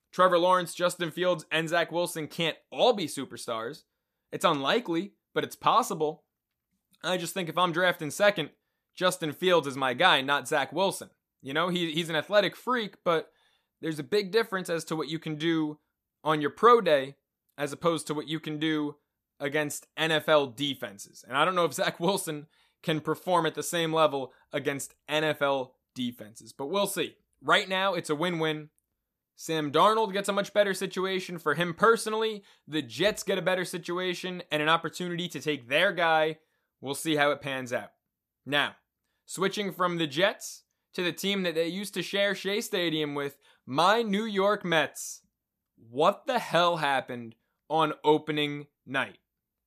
trevor lawrence justin fields and zach wilson can't all be superstars it's unlikely but it's possible i just think if i'm drafting second justin fields is my guy not zach wilson you know he, he's an athletic freak but there's a big difference as to what you can do on your pro day as opposed to what you can do against NFL defenses. And I don't know if Zach Wilson can perform at the same level against NFL defenses, but we'll see. Right now, it's a win win. Sam Darnold gets a much better situation for him personally. The Jets get a better situation and an opportunity to take their guy. We'll see how it pans out. Now, switching from the Jets to the team that they used to share Shea Stadium with. My New York Mets, what the hell happened on opening night?